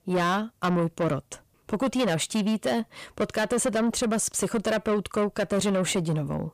Já a můj porod. Pokud ji navštívíte, potkáte se tam třeba s psychoterapeutkou Kateřinou Šedinovou.